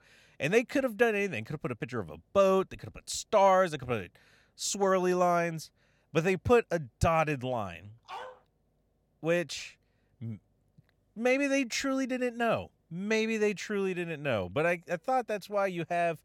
and they could have done anything. Could have put a picture of a boat. They could have put stars. They could have put swirly lines, but they put a dotted line, which maybe they truly didn't know. Maybe they truly didn't know. But I, I thought that's why you have